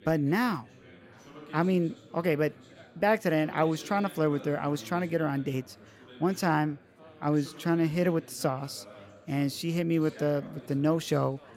but now, I mean, okay. But back to that I was trying to flirt with her I was trying to get her on dates one time I was trying to hit her with the sauce and she hit me with the with the no show